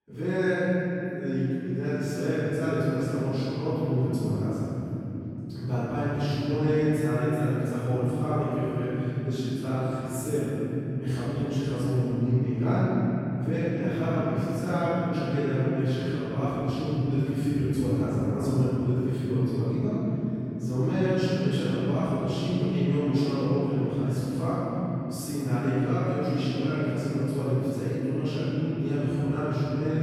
ומדינת ישראל וצה"ל יצאו להסלמות שונות מול רצועת עזה. ב-2008 צה"ל יצא למבצע חורף חם עקב זה שצה"ל חיסל מחבלים שחזרו מאימונים באיראן, ולאחר המבצע גדוד שקד היה במשך ארבעה חודשים גדוד התקפי ברצועת עזה. מה זה אומר גדוד התקפי ברצועה גדעון? זה אומר שבמשך ארבעה חודשים מגיעים יום ראשון בבוקר למחנה סופה, עושים נעלי קרב, יום שלישי בלילה נכנסים לרצועה למבצעים, זה אומר שהגדוד נהיה מכונה